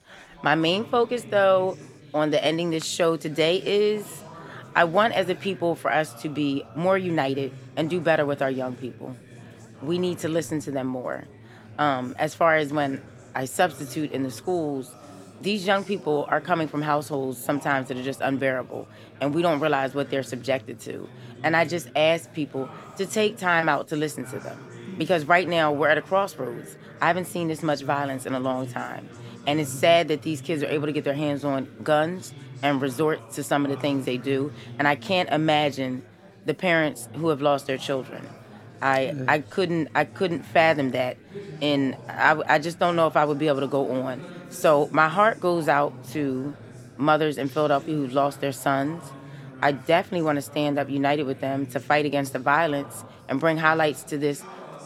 My main focus, though, on the ending this show today is I want as a people for us to be more united. And do better with our young people. We need to listen to them more. Um, as far as when I substitute in the schools, these young people are coming from households sometimes that are just unbearable, and we don't realize what they're subjected to. And I just ask people to take time out to listen to them mm-hmm. because right now we're at a crossroads. I haven't seen this much violence in a long time. And it's mm-hmm. sad that these kids are able to get their hands on guns and resort to some of the things they do. And I can't imagine. The parents who have lost their children. I, mm-hmm. I, couldn't, I couldn't fathom that. And I, I just don't know if I would be able to go on. So, my heart goes out to mothers in Philadelphia who've lost their sons. I definitely want to stand up united with them to fight against the violence and bring highlights to this